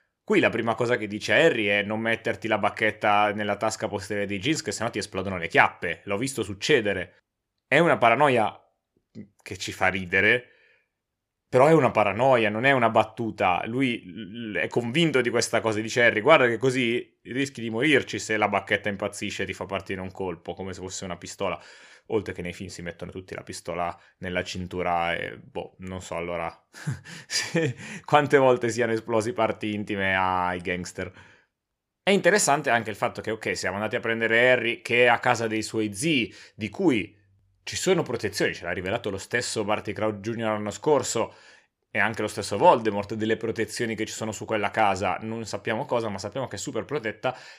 Qui la prima cosa che dice Harry è non metterti la bacchetta nella tasca posteriore dei jeans, che sennò ti esplodono le chiappe. L'ho visto succedere. È una paranoia che ci fa ridere. Però è una paranoia, non è una battuta. Lui è convinto di questa cosa e dice: a Harry, guarda, che così rischi di morirci se la bacchetta impazzisce e ti fa partire un colpo come se fosse una pistola. Oltre che nei film si mettono tutti la pistola nella cintura e, boh, non so allora, quante volte siano esplosi parti intime ai gangster. È interessante anche il fatto che, ok, siamo andati a prendere Harry che è a casa dei suoi zii, di cui. Ci sono protezioni, ce l'ha rivelato lo stesso Barty Crowd Jr. l'anno scorso e anche lo stesso Voldemort: delle protezioni che ci sono su quella casa, non sappiamo cosa, ma sappiamo che è super protetta.